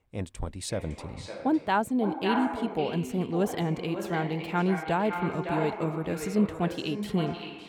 and 2017. 1,080 people in St. Louis and eight surrounding counties died from opioid overdoses in 2018,